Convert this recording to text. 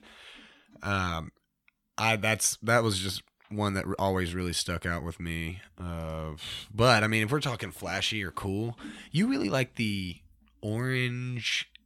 um, i that's that was just one that re- always really stuck out with me uh, but i mean if we're talking flashy or cool you really like the orange